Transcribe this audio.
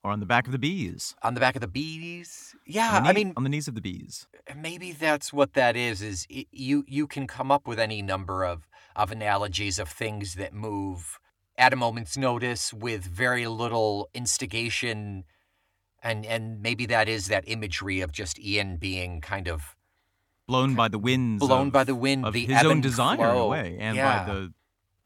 Or on the back of the bees. On the back of the bees. Yeah, the knee, I mean, on the knees of the bees. Maybe that's what that is. Is it, you you can come up with any number of of analogies of things that move at a moment's notice with very little instigation, and and maybe that is that imagery of just Ian being kind of blown kind by the winds, blown of, by the wind of the his own design in a way. and yeah. by